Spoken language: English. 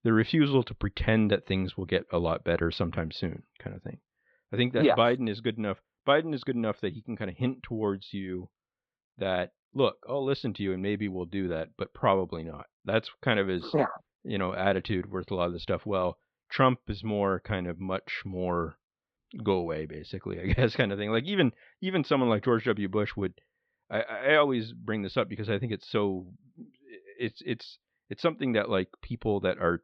the refusal to pretend that things will get a lot better sometime soon kind of thing I think that yes. Biden is good enough. Biden is good enough that he can kind of hint towards you that, look, I'll listen to you, and maybe we'll do that, but probably not. That's kind of his, yeah. you know, attitude worth a lot of the stuff. Well, Trump is more kind of much more go away, basically. I guess kind of thing. Like even even someone like George W. Bush would. I, I always bring this up because I think it's so. It's it's it's something that like people that are